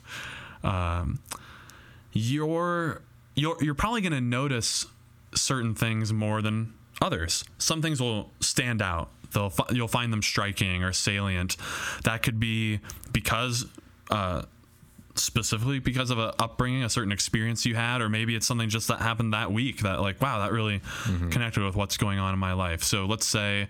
you're you' you're probably gonna notice certain things more than others some things will stand out they'll fi- you'll find them striking or salient that could be because uh, specifically because of an upbringing a certain experience you had or maybe it's something just that happened that week that like wow that really mm-hmm. connected with what's going on in my life so let's say